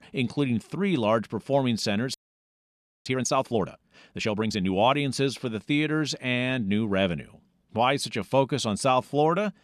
including three large performing centers here in South Florida. The show brings in new audiences for the theaters and new revenue. Why such a focus on South Florida?